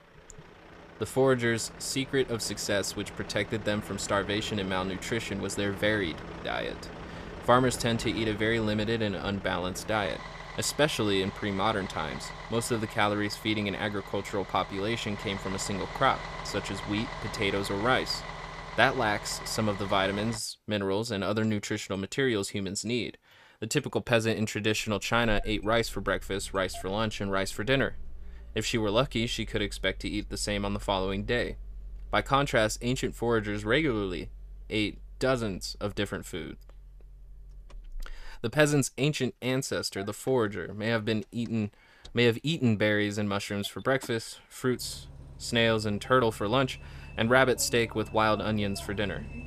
The foragers' secret of success which protected them from starvation and malnutrition was their varied diet. Farmers tend to eat a very limited and unbalanced diet, especially in pre-modern times. Most of the calories feeding an agricultural population came from a single crop such as wheat potatoes or rice that lacks some of the vitamins minerals and other nutritional materials humans need the typical peasant in traditional china ate rice for breakfast rice for lunch and rice for dinner if she were lucky she could expect to eat the same on the following day by contrast ancient foragers regularly ate dozens of different foods the peasant's ancient ancestor the forager may have been eaten may have eaten berries and mushrooms for breakfast fruits Snails and turtle for lunch, and rabbit steak with wild onions for dinner.